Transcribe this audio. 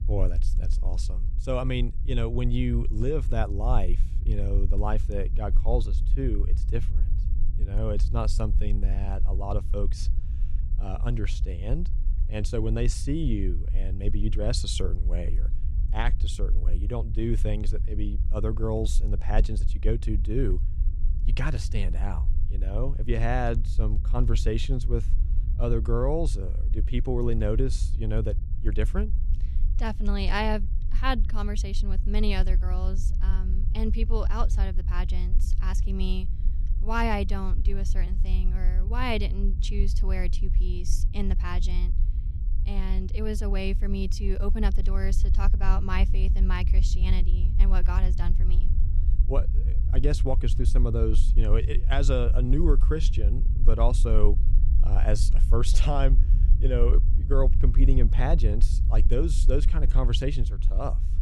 oh that's that's awesome so i mean you know when you live that life you know the life that god calls us to it's different you know it's not something that a lot of folks uh, understand and so when they see you and maybe you dress a certain way or act a certain way you don't do things that maybe other girls in the pageants that you go to do you gotta stand out you know have you had some conversations with other girls uh, do people really notice you know that you're different Definitely, I have had conversation with many other girls um, and people outside of the pageants asking me why I don't do a certain thing or why I didn't choose to wear a two piece in the pageant. And it was a way for me to open up the doors to talk about my faith and my Christianity and what God has done for me. What I guess walk us through some of those, you know, as a a newer Christian, but also uh, as a first time. You know, girl competing in pageants, like those those kind of conversations are tough,